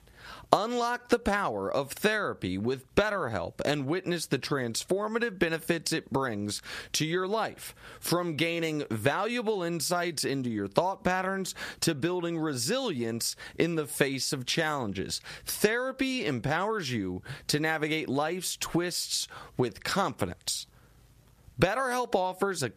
Unlock the power of therapy with BetterHelp and witness the transformative benefits it brings to your life. From gaining valuable insights into your thought patterns to building resilience in the face of challenges, therapy empowers you to navigate life's twists with confidence. BetterHelp offers a